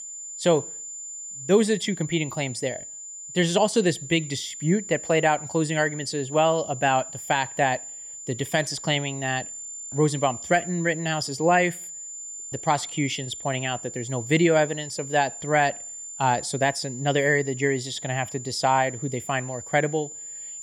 So, those are the two competing claims there. There's also this big dispute that played out in closing arguments as well about the fact that. The defense is claiming that Rosenbaum threatened Rittenhouse's life. The prosecution's pointing out that there's no video evidence of that threat. Uh, so that's another area the jury is just gonna have to decide who they find more credible.